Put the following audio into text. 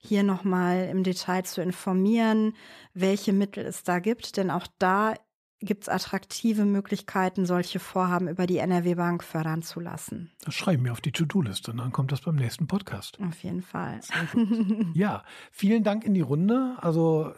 hier noch mal im Detail zu informieren, welche Mittel es da gibt, denn auch da Gibt es attraktive Möglichkeiten, solche Vorhaben über die NRW Bank fördern zu lassen? Schreiben mir auf die To-Do-Liste, und dann kommt das beim nächsten Podcast. Auf jeden Fall. ja, vielen Dank in die Runde. Also